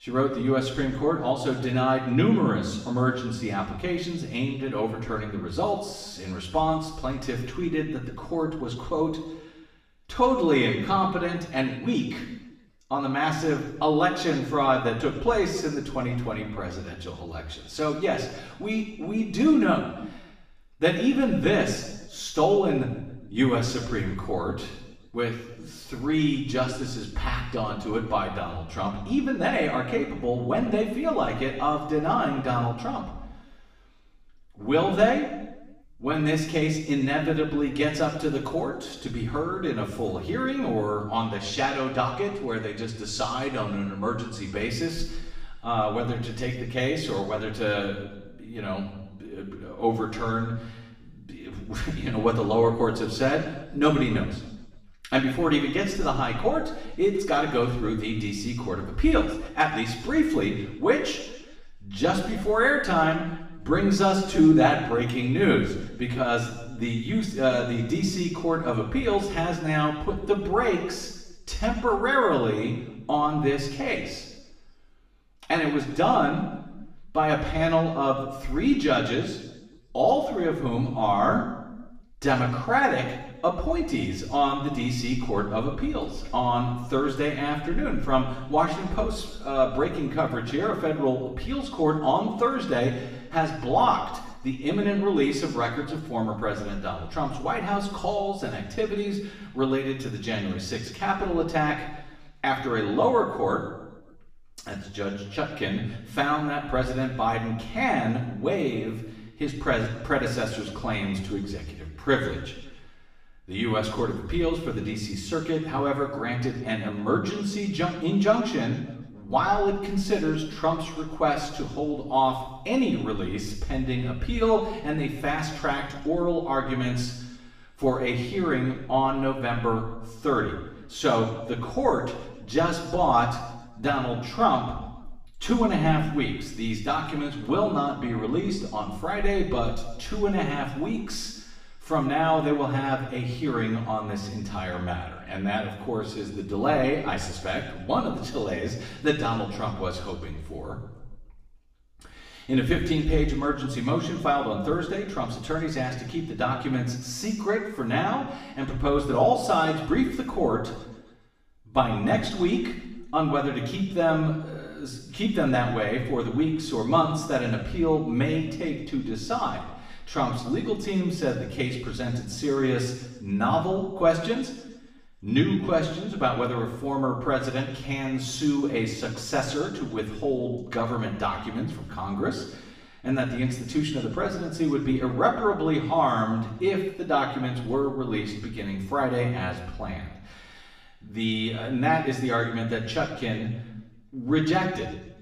She wrote the US Supreme Court also denied numerous emergency applications aimed at overturning the results, in response plaintiff tweeted that the court was quote totally incompetent and weak on the massive election fraud that took place in the 2020 presidential election. So, yes, we we do know that even this stolen US Supreme Court with 3 justices packed onto it by Donald Trump, even they are capable when they feel like it of denying Donald Trump. Will they? When this case inevitably gets up to the court to be heard in a full hearing or on the shadow docket where they just decide on an emergency basis uh, whether to take the case or whether to, you know, overturn, you know, what the lower courts have said, nobody knows. And before it even gets to the high court, it's got to go through the DC Court of Appeals, at least briefly, which just before airtime, brings us to that breaking news because the UC, uh, the DC Court of Appeals has now put the brakes temporarily on this case and it was done by a panel of 3 judges all 3 of whom are democratic Appointees on the D.C. Court of Appeals on Thursday afternoon. From Washington Post's uh, breaking coverage here, a federal appeals court on Thursday has blocked the imminent release of records of former President Donald Trump's White House calls and activities related to the January 6th Capitol attack after a lower court, that's Judge Chutkin, found that President Biden can waive his pre- predecessor's claims to executive privilege. The U.S. Court of Appeals for the D.C. Circuit, however, granted an emergency injunction while it considers Trump's request to hold off any release pending appeal, and they fast tracked oral arguments for a hearing on November 30. So the court just bought Donald Trump two and a half weeks. These documents will not be released on Friday, but two and a half weeks. From now, they will have a hearing on this entire matter. And that, of course, is the delay, I suspect, one of the delays that Donald Trump was hoping for. In a 15 page emergency motion filed on Thursday, Trump's attorneys asked to keep the documents secret for now and proposed that all sides brief the court by next week. On whether to keep them, uh, keep them that way for the weeks or months that an appeal may take to decide. Trump's legal team said the case presented serious novel questions, new questions about whether a former president can sue a successor to withhold government documents from Congress, and that the institution of the presidency would be irreparably harmed if the documents were released beginning Friday as planned the and that is the argument that chutkin rejected